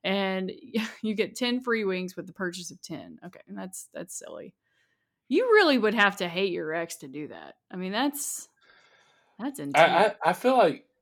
And you get ten free wings with the purchase of ten. Okay, and that's that's silly. You really would have to hate your ex to do that. I mean, that's that's insane. I, I, I feel like